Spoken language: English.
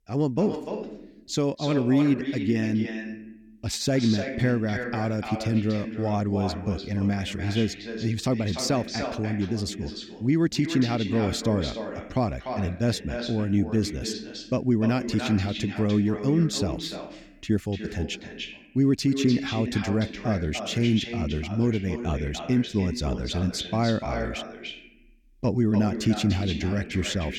I want both. So I want to read again a segment, paragraph out of Hitendra Wadwa's book, Inner Mastery. He says and he was talking about himself at Columbia Business School. We were teaching how to grow a startup, a product, an investment, or a new business, but we were not teaching how to grow your own self to your full potential. We were teaching how to direct others, change others, motivate others, influence others, and inspire others, but we were not teaching how to direct yourself,